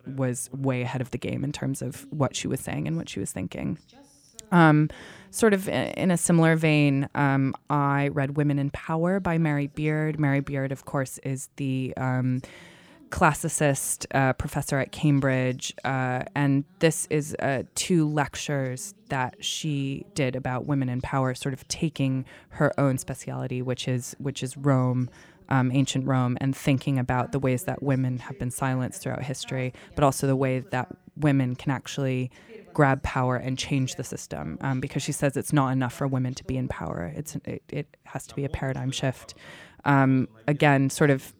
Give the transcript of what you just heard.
was way ahead of the game in terms of what she was saying and what she was thinking. Um, sort of in a similar vein, um, I read Women in Power by Mary Beard. Mary Beard, of course, is the um, classicist uh, professor at Cambridge uh, and this is uh, two lectures that she did about women in power sort of taking her own speciality which is which is Rome um, ancient Rome and thinking about the ways that women have been silenced throughout history but also the way that women can actually grab power and change the system um, because she says it's not enough for women to be in power it's it, it has to be a paradigm shift. Um, again, sort of,